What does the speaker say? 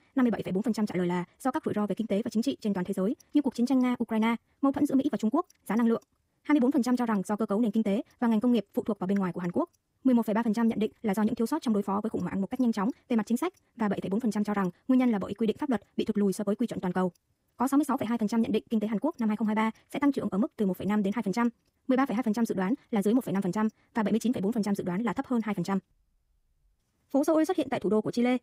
57,4% trả lời là do các rủi ro về kinh tế và chính trị trên toàn thế giới như cuộc chiến tranh Nga-Ukraine, mâu thuẫn giữa Mỹ và Trung Quốc, giá năng lượng, 24% cho rằng do cơ cấu nền kinh tế và ngành công nghiệp phụ thuộc vào bên ngoài của Hàn Quốc. 11,3% nhận định là do những thiếu sót trong đối phó với khủng hoảng một cách nhanh chóng về mặt chính sách và 7,4% cho rằng nguyên nhân là bởi quy định pháp luật bị thụt lùi so với quy chuẩn toàn cầu. Có 66,2% nhận định kinh tế Hàn Quốc năm 2023 sẽ tăng trưởng ở mức từ 1,5 đến 2%, 13,2% dự đoán là dưới 1,5%, và 79,4% dự đoán là thấp hơn 2%. Phố Seoul xuất hiện tại thủ đô của Chile.